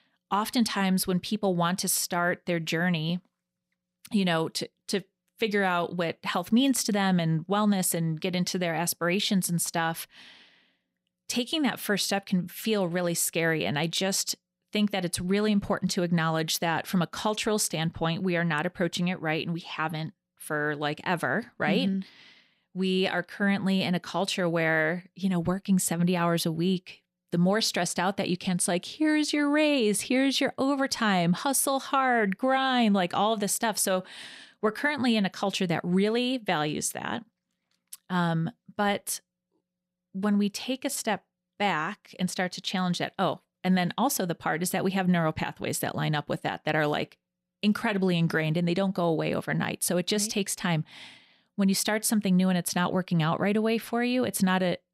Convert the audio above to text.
oftentimes when people want to start their journey you know to figure out what health means to them and wellness and get into their aspirations and stuff. Taking that first step can feel really scary. And I just think that it's really important to acknowledge that from a cultural standpoint, we are not approaching it right. And we haven't for like ever, right. Mm-hmm. We are currently in a culture where, you know, working 70 hours a week, the more stressed out that you can't like, here's your raise, here's your overtime, hustle hard, grind, like all of this stuff. So, we're currently in a culture that really values that um, but when we take a step back and start to challenge that oh and then also the part is that we have neural pathways that line up with that that are like incredibly ingrained and they don't go away overnight so it just right. takes time when you start something new and it's not working out right away for you it's not a,